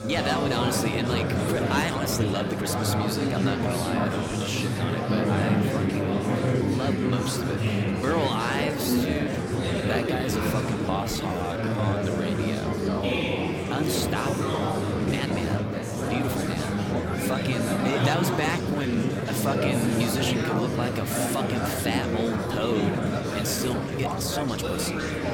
yeah, that would honestly, and like, I honestly love the Christmas music. I'm not going to lie. I know I was just shitting on it, but I fucking love most of it. Burl Ives, dude, that guy's a fucking boss hog on the radio unstoppable madman beautiful man fucking it, that was back when a fucking musician could look like a fucking fat old toad and still get so much pussy dude